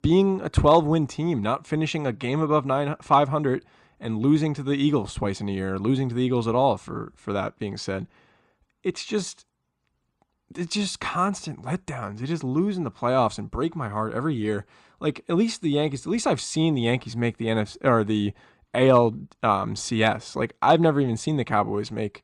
being a 12 win team, not finishing a game above nine five hundred, and losing to the Eagles twice in a year, losing to the Eagles at all. For for that being said, it's just it's just constant letdowns. It is losing the playoffs and break my heart every year. Like, at least the Yankees, at least I've seen the Yankees make the NFC or the AL um, CS. Like, I've never even seen the Cowboys make